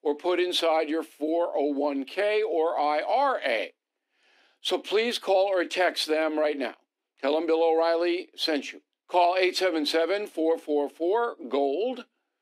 or put inside your 401k or IRA. So please call or text them right now. Tell them Bill O'Reilly sent you. Call 877 444 Gold,